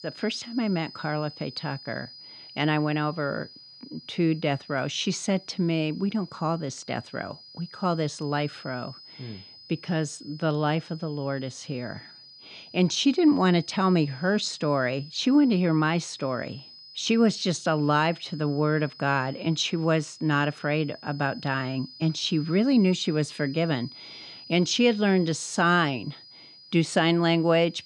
the first time i met carla faye tucker and i went over. To death row, she said to me, We don't call this death row. We call this life row mm. because the life of the Lord is here. And she didn't want to tell me her story. She wanted to hear my story. She was just alive to the word of God and she was not afraid about dying. And she really knew she was forgiven. And she had learned to sign, do sign language